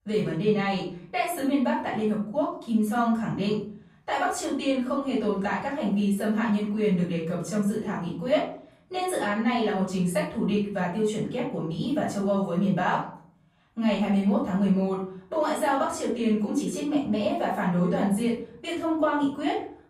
Về vấn đề này, Đại sứ miền Bắc tại Liên Hợp Quốc Kim Song khẳng định tại Bắc Triều Tiên không hề tồn tại các hành vi xâm hại nhân quyền được đề cập trong dự thảo nghị quyết nên dự án này là một chính sách thủ địch và tiêu chuẩn kép của Mỹ và châu Âu với miền Bắc. Ngày 21 tháng 11, Bộ Ngoại giao Bắc Triều Tiên cũng chỉ trích mạnh mẽ và phản đối toàn diện việc thông qua nghị quyết,